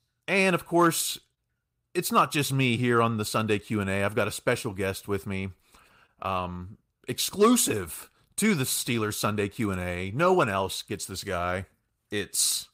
and of course it's not just me here on the sunday q&a i've got a special guest with me um, exclusive to the steelers sunday q&a no one else gets this guy it's